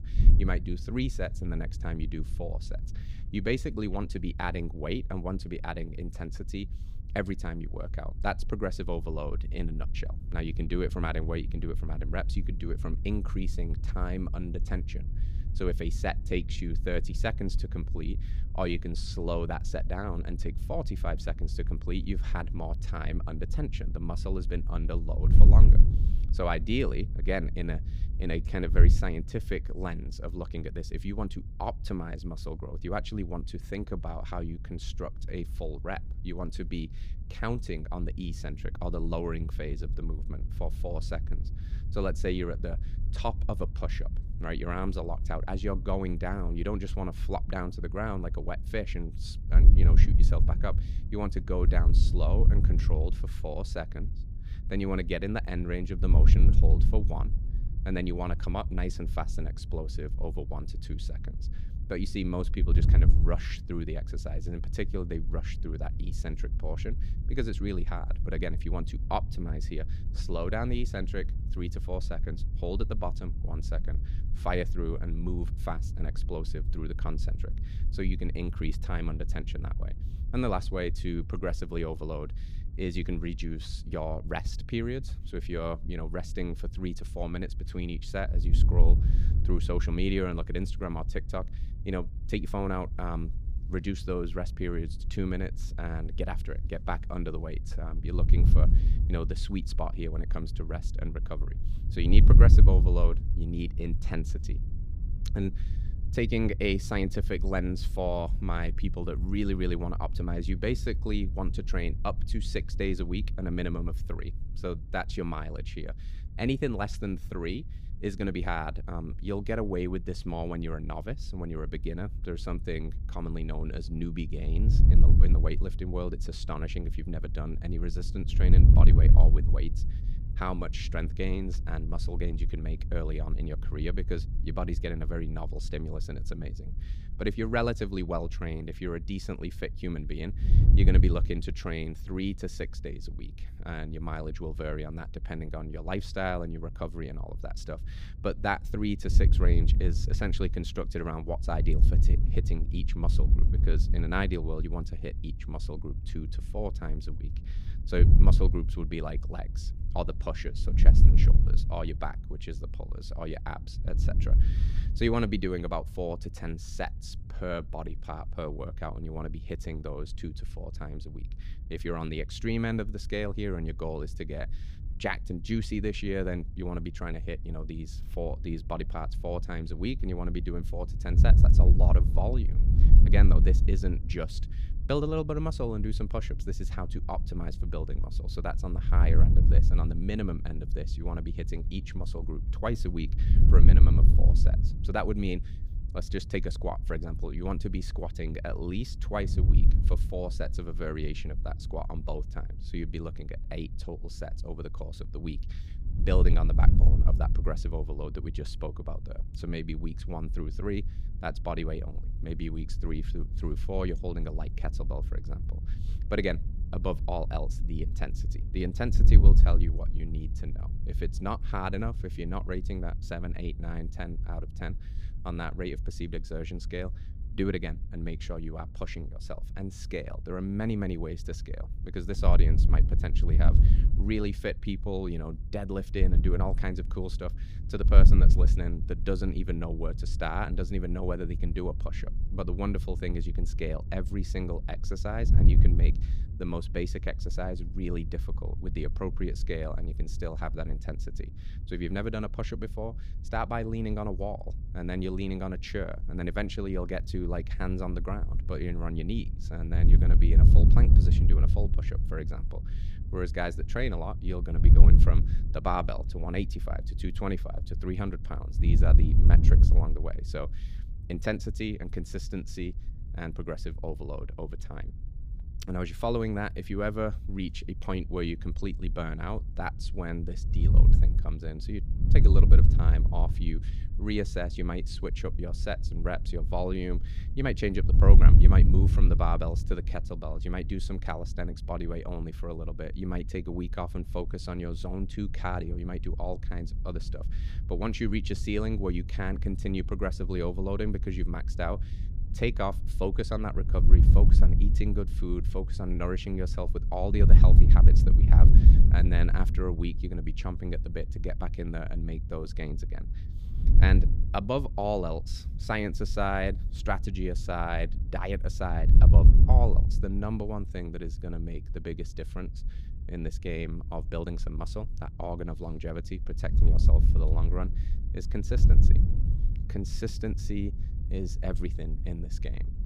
You might do three sets, and the next time, you do four sets. You basically want to be adding weight and want to be adding intensity. Every time you work out, that's progressive overload in a nutshell. Now, you can do it from adding weight, you can do it from adding reps, you could do it from increasing time under tension. So, if a set takes you 30 seconds to complete, or you can slow that set down and take 45 seconds to complete, you've had more time under tension. The muscle has been under load for longer. So ideally, again, in a in a kind of very scientific lens of looking at this, if you want to optimize muscle growth, you actually want to think about how you construct a full rep. You want to be counting on the eccentric or the lowering phase of the movement for four seconds. So let's say you're at the top of a push-up, right? Your arms are locked out. As you're going down, you don't just want to flop down to the ground like a wet fish and, and you know shoot yourself back up. You want to go down slow and controlled for four seconds then you want to get in the end range of the motion hold for one and then you want to come up nice and fast and explosive over one to two seconds but you see most people just kind of rush through the exercise and in particular they rush through that eccentric portion because it's really hard but again if you want to optimize here slow down the eccentric three to four seconds hold at the bottom one second fire through and move fast and explosive through the concentric so you can increase time under tension that way and the last way to progressively overload is you can reduce your rest periods. So if you're, you know, resting for three to four minutes between each set, as you scroll through social media and look at Instagram or TikTok, you know, take your phone out, um, reduce those rest periods to two minutes, and get after it. And get back under the weight. Um, you're looking for, you know, the sweet spot here when it comes to rest and recovery. So you need progressive overload. You need intensity. And. Taking a scientific lens for my people that really, really want to optimize, you basically want to train up to six days a week and a minimum of three. So that's your mileage here. Anything less than three is going to be hard. Um, you'll get away with this more when you're a novice and when you're a beginner. There's something commonly known as newbie gains in the in the weightlifting world. It's astonishing if you've never done any resistance training, body weight or with weights. How much strength gains and muscle gains you can make early on in your career because your body's getting a very novel stimulus and it's amazing. But if you're relatively well trained, if you're a decently fit human being, you're gonna be looking to train three to six days a week. And your mileage will vary on that depending on your lifestyle and your recovery and all of that stuff. But that three to six range is essentially constructed around what's ideal for t- hitting each muscle group because in an ideal world, you wanna hit each muscle group two to four times a week. So muscle groups would be like legs. Or the pushers so chest and shoulders or your back which is the pullers or your abs etc so you want to be doing about four to ten sets per body part per workout and you want to be hitting those two to four times a week if you're on the extreme end of the scale here and your goal is to get Jacked and juicy this year, then you want to be trying to hit, you know, these four, these body parts four times a week and you want to be doing four to ten sets. That's a lot of volume. Again, though, this isn't just build a little bit of muscle and do some push-ups. This is how to optimize for building muscle. So that's on the higher end of this. And on the minimum end of this, you want to be hitting each muscle group twice a week for a minimum of four sets. So that would mean let's just take a squat for example you want to be squatting at least twice a week for four sets of a variation of that squat on both times so you'd be looking at eight total sets over the course of the week building on the backbone of that progressive overload that we just spoke about there so maybe weeks one through three that's body weight only maybe weeks three through four you're holding a light kettlebell for example but again above all else the intensity the intensity will tell you what you need to know if it's not hard enough if you're not rating that seven eight nine ten out of ten on that rate of perceived exertion scale. Do it again and make sure you are pushing yourself and scale. There are many, many ways to scale because this audience might potentially have really fit people, you know, deadlifting and doing all kinds of cool stuff to the person that's listening that doesn't even know where to start and doesn't even know whether they can do a push up. But the wonderful thing is you can scale every single exercise and you can make the most basic exercise really difficult with the appropriate scale and you can still have that intensity. So if you've never done a push up before, start by leaning on a wall and then you're leaning on a chair and then eventually you'll get to. Like hands on the ground, but you're on your knees, and then you're going to be in a full plank position doing a full push up, for example. Whereas guys that train a lot, you're going to be going from the barbell to 185 to 225 to 300 pounds. These are the metrics along the way. So, intensity and consistency and progressive overload over time. And as you're following that, if you ever reach a point where you completely burn out, that's when this deload thing comes in. So, you Take a little bit of time off, you reassess, you might switch up your sets and reps, your volume, you might change up the program, you might move from the barbells to the kettlebells, you might do some calisthenics, body weight only for a little bit, you might take a week off and focus on your zone two cardio, you might do all kinds of other stuff. But once you reach a ceiling where you can't continue progressively overloading because you've maxed out, Take off, focus on that recovery, focus on eating good food, focus on nourishing yourself with all the other healthy habits that we have. And then after a week, you're gonna be chomping at the bit to get back in there and make those gains again. And above all else, science aside, strategy aside, diet aside, above all else, the number one thing that is gonna make the biggest difference in this game of building some muscle, that organ of longevity, protecting yourself for the long run, is consistency. Consistency is everything in this game.